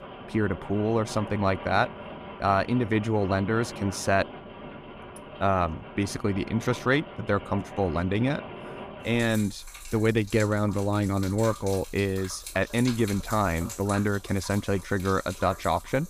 peer to pool or something like that, uh, individual lenders can set um, basically the interest rate that they're comfortable lending it And the way they get around relying on an oracle is at any given time, the lender can essentially trigger a Dutch auction,